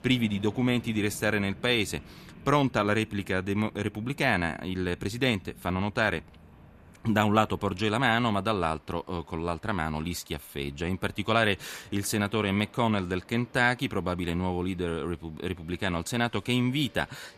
privi di documenti di restare nel Paese pronta la replica de- repubblicana il Presidente, fa notare da un lato porge la mano ma dall'altro, eh, con l'altra mano, li schiaffeggia in particolare il senatore McConnell del Kentucky, probabile nuovo leader repub- repubblicano al Senato che invita